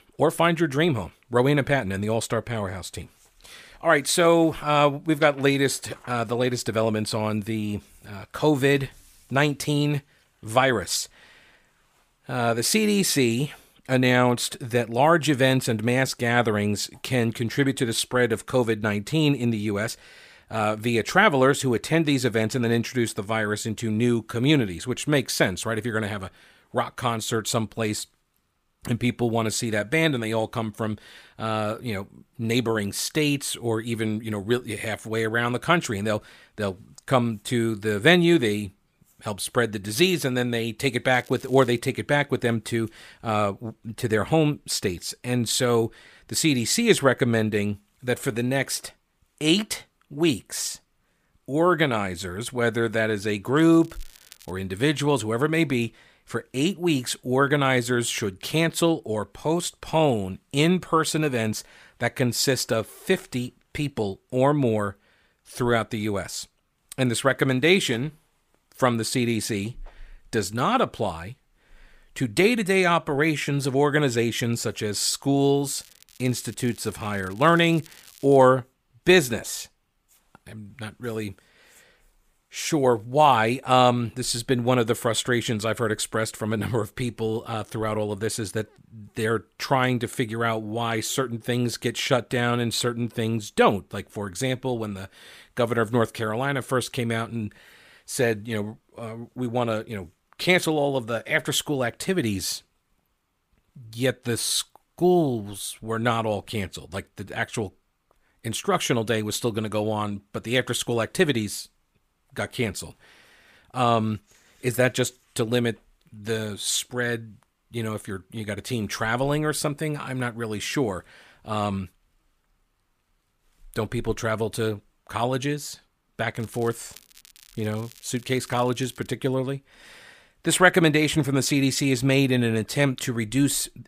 or find your dream home. Rowena Patton and the All Star Powerhouse team. All right, so uh, we've got latest uh, the latest developments on the uh, COVID nineteen virus. Uh, the CDC announced that large events and mass gatherings can contribute to the spread of COVID nineteen in the U.S. Uh, via travelers who attend these events and then introduce the virus into new communities. Which makes sense, right? If you're going to have a rock concert someplace. And people want to see that band, and they all come from uh, you know neighboring states or even you know really halfway around the country and they'll they'll come to the venue, they help spread the disease and then they take it back with or they take it back with them to uh, to their home states and so the CDC is recommending that for the next eight weeks, organizers, whether that is a group or individuals, whoever it may be, for eight weeks, organizers should cancel or postpone in person events that consist of 50 people or more throughout the U.S. And this recommendation from the CDC does not apply to day to day operations of organizations such as schools, institutes of higher learning, or business. I'm not really sure why um this has been one of the frustrations i've heard expressed from a number of people uh, throughout all of this is that they're trying to figure out why certain things get shut down and certain things don't like for example when the governor of north carolina first came out and said you know uh, we want to you know cancel all of the after school activities yet the schools were not all canceled like the actual instructional day was still going to go on but the after school activities Got canceled. Um, is that just to limit the spread? You know, if you're you got a team traveling or something, I'm not really sure. Um, don't people travel to colleges back and forth? You know, suitcase colleges particularly. This recommendation from the CDC is made in an attempt to reduce